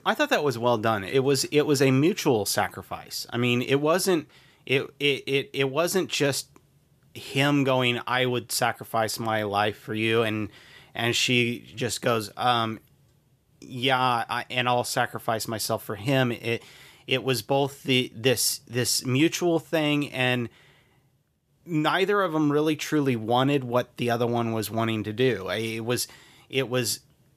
I thought that was well done. It was it was a mutual sacrifice. I mean, it wasn't it it it, it wasn't just him going. I would sacrifice my life for you, and and she just goes, um, yeah, I, and I'll sacrifice myself for him. It it was both the this this mutual thing and neither of them really truly wanted what the other one was wanting to do it was it was